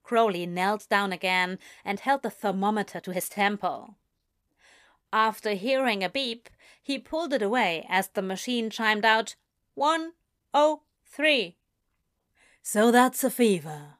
Crowley knelt down again and held the thermometer to his temple. After hearing a beep, he pulled it away as the machine chimed out 103. Oh, so that's a fever,